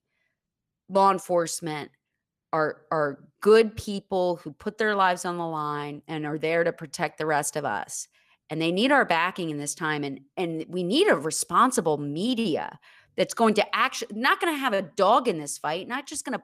law enforcement are are good people who put their lives on the line and are there to protect the rest of us, and they need our backing in this time, and and we need a responsible media that's going to actually not going to have a dog in this fight, not just going to